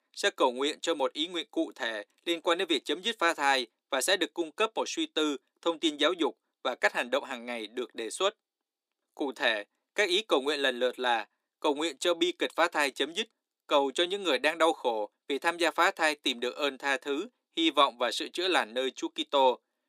sẽ cầu nguyện cho một ý nguyện cụ thể liên quan đến việc chấm dứt phá thai và sẽ được cung cấp một suy tư, thông tin giáo dục và cách hành động hàng ngày được đề xuất. Cụ thể, các ý cầu nguyện lần lượt là cầu nguyện cho bi kịch phá thai chấm dứt, cầu cho những người đang đau khổ vì tham gia phá thai tìm được ơn tha thứ, hy vọng và sự chữa lành nơi Chúa Kitô.